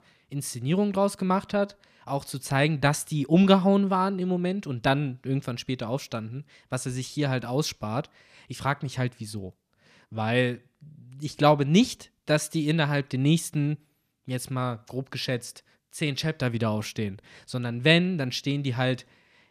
Inszenierung draus gemacht hat, auch zu zeigen, dass die umgehauen waren im Moment und dann irgendwann später aufstanden, was er sich hier halt ausspart. Ich frage mich halt wieso. Weil ich glaube nicht, dass die innerhalb der nächsten. Jetzt mal grob geschätzt zehn Chapter wieder aufstehen, sondern wenn, dann stehen die halt